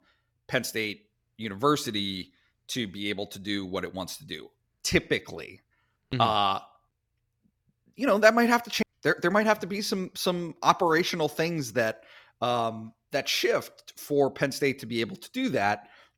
Penn State University to be able to do what it wants to do, typically. Mm-hmm. Uh, you know, that might have to change. There, there might have to be some some operational things that um that shift for penn state to be able to do that